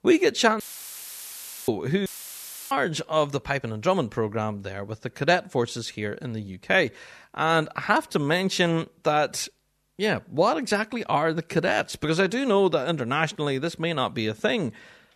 We get chatting Monroe, who's charge of the piping and drumming program there with the cadet forces here in the UK. And I have to mention that, yeah, what exactly are the cadets? Because I do know that internationally this may not be a thing.